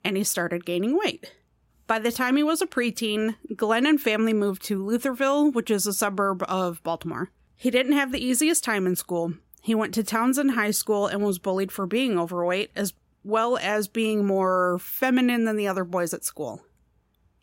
and he started gaining weight. By the time he was a preteen, Glenn and family moved to Lutherville, which is a suburb of Baltimore. He didn't have the easiest time in school. He went to Townsend High School and was bullied for being overweight, as well as being more feminine than the other boys at school.